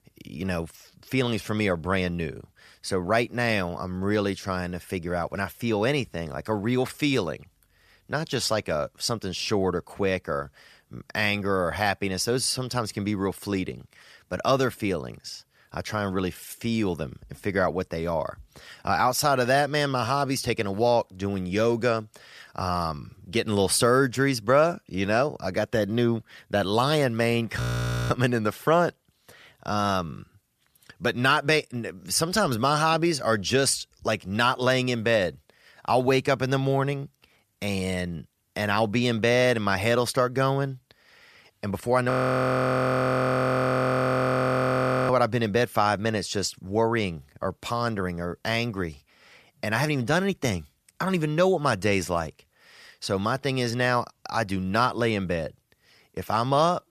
you know, feelings for me are brand new. So right now, I'm really trying to figure out when I feel anything, like a real feeling, not just like a, something short or quick or anger or happiness. Those sometimes can be real fleeting, but other feelings. I try and really feel them and figure out what they are. Uh, outside of that, man, my hobbies: taking a walk, doing yoga, um, getting little surgeries, bruh. You know, I got that new that lion mane coming in the front, um, but not. Be, sometimes my hobbies are just like not laying in bed. I'll wake up in the morning, and and I'll be in bed, and my head'll start going, and before I know it, I've been in bed five minutes, just worrying or pondering or angry. And I haven't even done anything. I don't even know what my day's like. So, my thing is now, I do not lay in bed. If I'm up